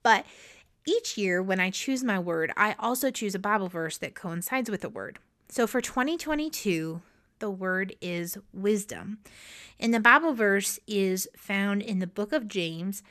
But each year when I choose my word, I also choose a Bible verse that coincides with the word. So, for 2022, the word is wisdom. And the Bible verse is found in the book of James,